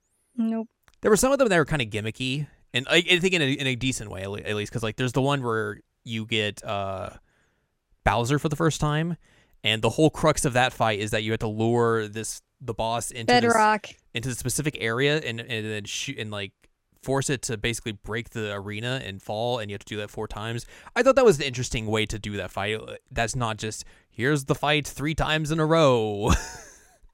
There were some of them that were kind of gimmicky. And I think in a, in a decent way, at least, because like there is the one where you get uh, Bowser for the first time, and the whole crux of that fight is that you have to lure this the boss into Bedrock. this the specific area, and, and then shoot and like force it to basically break the arena and fall, and you have to do that four times. I thought that was an interesting way to do that fight. That's not just here is the fight three times in a row.